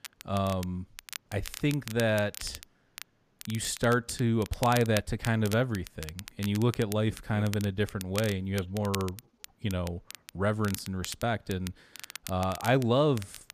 I think that. You start to apply that to kind of everything, and you look at life kind of in a different way, and you have more, you know, reverence and respect. And uh, I love